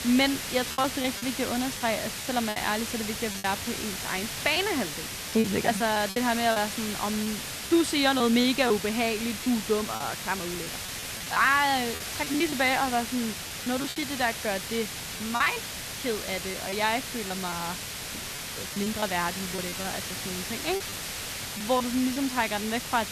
men jeg tror også, det er rigtig vigtigt at understrege, at selvom man er ærlig, så er det vigtigt at være på ens egen banehalvdel. Helt sikkert. Altså, det her med at være sådan, om du siger noget mega ubehageligt, du er dum og klam og ulægger. Ej, træk den lige tilbage og være sådan, når du siger det der, gør det mig ked af det, og jeg føler mig jeg ved ikke, mindre værdig, whatever, altså sådan nogle ting, ikke? Hvor du sådan ligesom trækker den væk fra, at